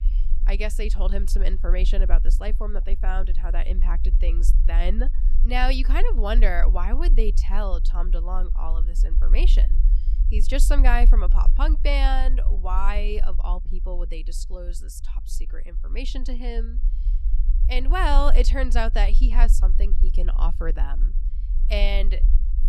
i guess they told him some information about this life form that they found and how that impacted things then now you kind of wonder why would they tell tom delong all of this information He's just some guy from a pop punk band. Why, of all people, would they disclose this top secret information to him? And well, it turns out that he has something he can offer them. And